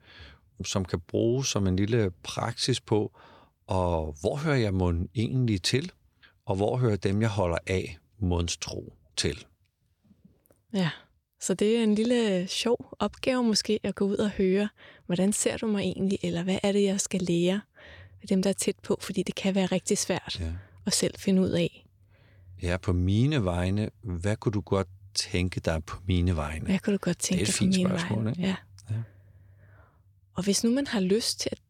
som kan bruges som en lille praksis på, og hvor hører jeg munden egentlig til, og hvor hører dem, jeg holder af tro til. Ja, så det er en lille sjov opgave måske at gå ud og høre, hvordan ser du mig egentlig, eller hvad er det, jeg skal lære? med dem, der er tæt på, fordi det kan være rigtig svært ja. at selv finde ud af. Ja, på mine vegne. Hvad kunne du godt tænke dig på mine vegne? Hvad kunne du godt tænke dig på mine Det er et fint spørgsmål, spørgsmål, ikke? Ja. ja. Og hvis nu man har lyst til at